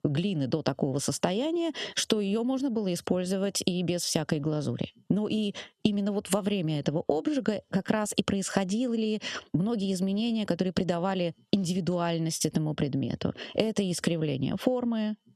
глины до такого состояния, что ее можно было использовать и без всякой глазури. Но и именно вот во время этого обжига как раз и происходили многие изменения, которые придавали индивидуальность этому предмету. Это искривление формы